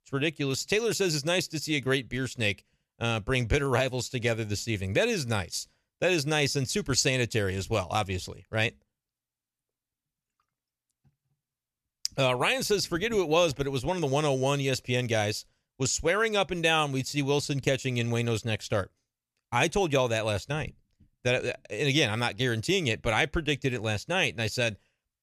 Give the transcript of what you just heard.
It's ridiculous. Taylor says it's nice to see a great beer snake uh, bring bitter rivals together this evening. That is nice. That is nice and super sanitary as well. Obviously, right? Uh, Ryan says forget who it was, but it was one of the one hundred and one ESPN guys was swearing up and down we'd see Wilson catching in Wayno's next start. I told you all that last night. That and again, I'm not guaranteeing it, but I predicted it last night and I said